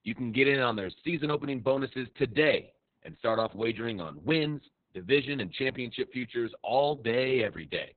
You can get in on their season opening bonuses today and start off wagering on wins, division, and championship futures all day every day.